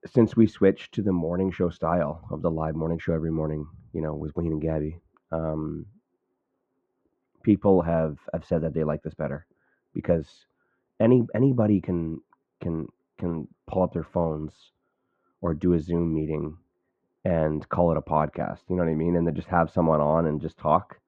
since we switched to the morning show style of the live morning show every morning you know with wayne and gabby um, people have have said that they like this better because any anybody can can can pull up their phones or do a Zoom meeting and call it a podcast. You know what I mean? And then just have someone on and just talk